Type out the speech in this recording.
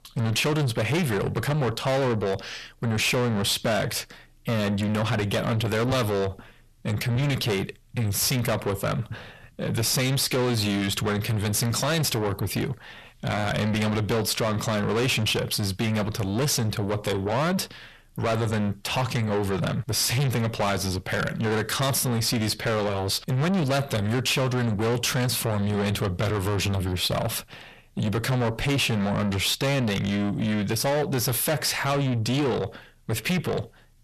and your children's behavior will become more tolerable when you're showing respect and you know how to get onto their level and communicate and sync up with them the same skill is used when convincing clients to work with you uh, and being able to build strong client relationships is being able to listen to what they want rather than talking over them the same thing applies as a parent you're going to constantly see these parallels and when you let them your children will transform you into a better version of yourself you become more patient, more understanding. You, you. This all this affects how you deal with people